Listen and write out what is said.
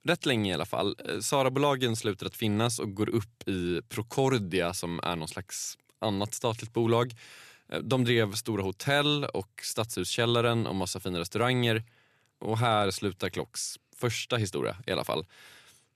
Rätt länge i alla fall. Sarabolagen bolagen slutar att finnas och går upp i Procordia som är någon slags annat statligt bolag. De drev stora hotell och Stadshuskällaren och massa fina restauranger. Och här slutar Klocks första historia i alla fall.